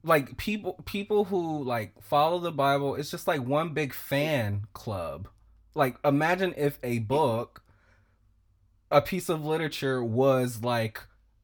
like people people who like follow the bible it's just like one big fan club like imagine if a book a piece of literature was like